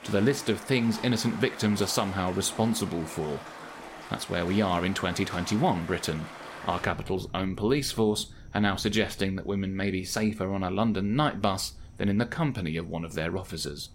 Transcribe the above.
to the list of things innocent victims are somehow responsible for. That's where we are in 2021, Britain. Our capital's own police force are now suggesting that women may be safer on a London night bus than in the company of one of their officers.